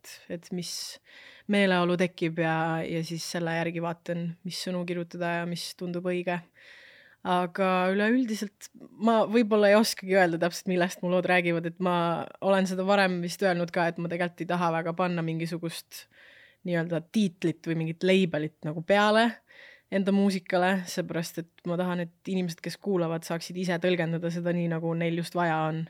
, et mis meeleolu tekib ja , ja siis selle järgi vaatan , mis sõnu kirjutada ja mis tundub õige . aga üleüldiselt ma võib-olla ei oskagi öelda täpselt , millest mu lood räägivad , et ma olen seda varem vist öelnud ka , et ma tegelikult ei taha väga panna mingisugust nii-öelda tiitlit või mingit label'it nagu peale , enda muusikale , sellepärast et ma tahan , et inimesed , kes kuulavad , saaksid ise tõlgendada seda nii , nagu neil just vaja on